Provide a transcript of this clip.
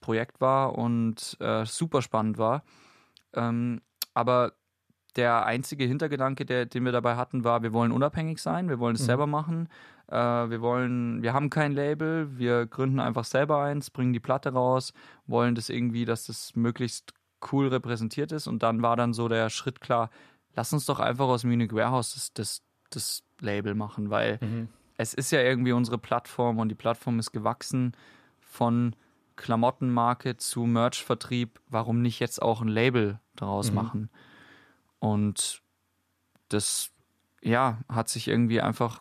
Projekt war und äh, super spannend war. Ähm, aber der einzige Hintergedanke, der, den wir dabei hatten, war, wir wollen unabhängig sein, wir wollen es mhm. selber machen, äh, wir, wollen, wir haben kein Label, wir gründen einfach selber eins, bringen die Platte raus, wollen das irgendwie, dass das möglichst cool repräsentiert ist. Und dann war dann so der Schritt klar lass uns doch einfach aus Munich Warehouse das, das, das Label machen, weil mhm. es ist ja irgendwie unsere Plattform und die Plattform ist gewachsen von Klamottenmarke zu Merch-Vertrieb. warum nicht jetzt auch ein Label daraus mhm. machen? Und das, ja, hat sich irgendwie einfach